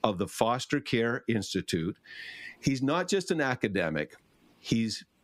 of the Foster Care Institute. He's not just an academic, he's